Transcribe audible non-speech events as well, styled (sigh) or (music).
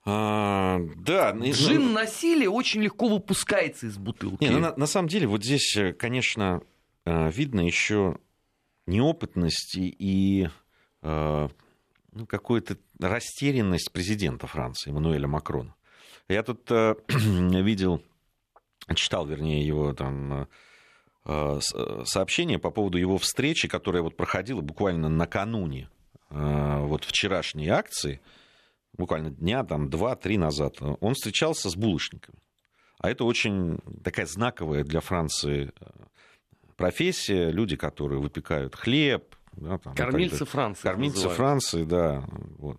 (связывающие) да, режим Жизн... насилия очень легко выпускается из бутылки. Не, ну, на, на самом деле, вот здесь, конечно, видно еще неопытность и, и ну, какую-то растерянность президента Франции Эммануэля Макрона. Я тут (связывающие) видел, читал, вернее, его там, сообщение по поводу его встречи, которая вот проходила буквально накануне вот, вчерашней акции буквально дня там два три назад он встречался с булочниками. а это очень такая знаковая для франции профессия люди которые выпекают хлеб да, там, Кормильцы как-то. франции Кормильцы франции да